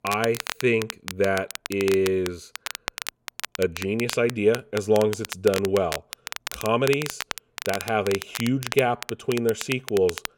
i think that is a genius idea, as long as it's done well. Comedies that have a huge gap between their sequels